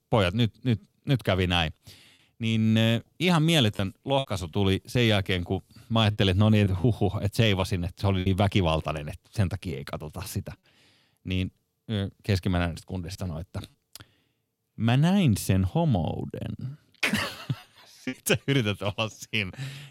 pojat, nyt, nyt, nyt kävi näin. Niin äh, ihan mieletön lohkaisu tuli sen jälkeen, kun mä ajattelin, että no niin, että huhu, että seivasin, että se oli niin väkivaltainen, että sen takia ei katsota sitä. Niin äh, keskimääräinen sit kunnista sanoi, että mä näin sen homouden. Sitten sä yrität olla siinä.